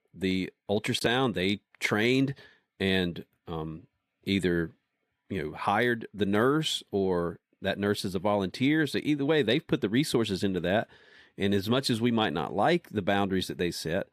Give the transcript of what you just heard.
the ultrasound. They trained and, um, either you know hired the nurse or that nurse is a volunteer so either way they've put the resources into that and as much as we might not like the boundaries that they set